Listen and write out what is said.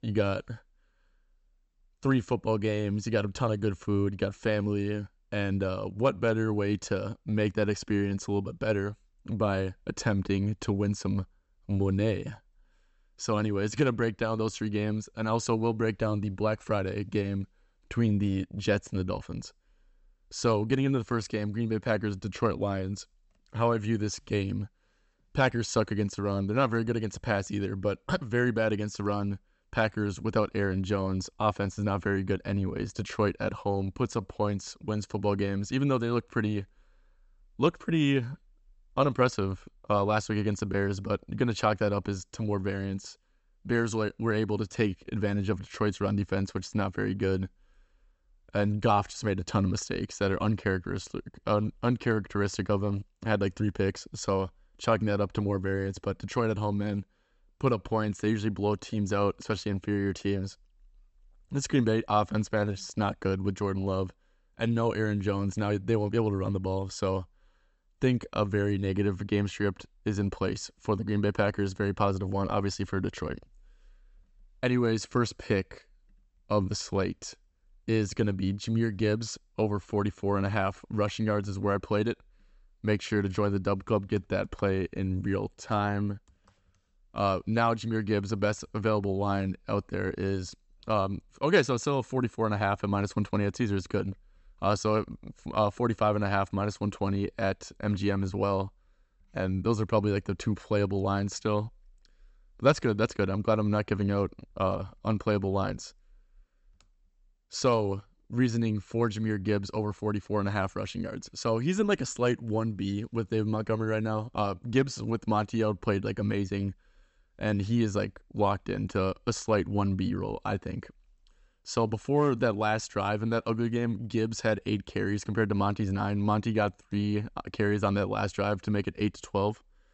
You got three football games. You got a ton of good food. You got family, and uh, what better way to make that experience a little bit better by attempting to win some money? So, anyway, it's gonna break down those three games, and also we'll break down the Black Friday game. Between the Jets and the Dolphins, so getting into the first game: Green Bay Packers, Detroit Lions. How I view this game: Packers suck against the run; they're not very good against the pass either, but very bad against the run. Packers without Aaron Jones, offense is not very good, anyways. Detroit at home puts up points, wins football games, even though they look pretty, look pretty unimpressive uh, last week against the Bears. But going to chalk that up is to more variance. Bears were able to take advantage of Detroit's run defense, which is not very good and goff just made a ton of mistakes that are uncharacteristic, un, uncharacteristic of him I had like three picks so chugging that up to more variants but detroit at home man put up points they usually blow teams out especially inferior teams this green bay offense man is not good with jordan love and no aaron jones now they won't be able to run the ball so I think a very negative game script is in place for the green bay packers very positive one obviously for detroit anyways first pick of the slate is going to be Jameer Gibbs over 44 and a half rushing yards, is where I played it. Make sure to join the dub club, get that play in real time. Uh, now, Jameer Gibbs, the best available line out there is um, okay, so still 44 and a half and minus 120 at Caesars. is good. Uh, so uh, 45 and a half, minus 120 at MGM as well. And those are probably like the two playable lines still. But that's good. That's good. I'm glad I'm not giving out uh, unplayable lines. So reasoning for Jameer Gibbs over 44 and a half rushing yards. So he's in like a slight 1B with Dave Montgomery right now. Uh, Gibbs with Monty played like amazing, and he is like walked into a slight 1B role, I think. So before that last drive in that ugly game, Gibbs had eight carries compared to Monty's nine. Monty got three carries on that last drive to make it 8 to 12.